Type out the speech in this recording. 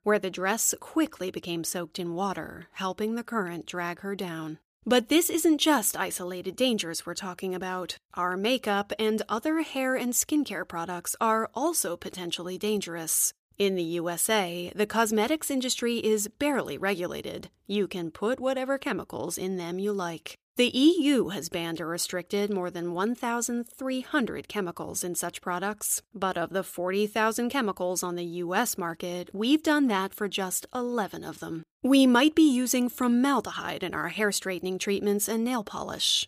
where the dress quickly became soaked in water, helping the current drag her down. But this isn't just isolated dangers we're talking about. Our makeup and other hair and skincare products are also potentially dangerous. In the USA, the cosmetics industry is barely regulated. You can put whatever chemicals in them you like. The EU has banned or restricted more than 1,300 chemicals in such products, but of the 40,000 chemicals on the US market, we've done that for just 11 of them. We might be using formaldehyde in our hair straightening treatments and nail polish,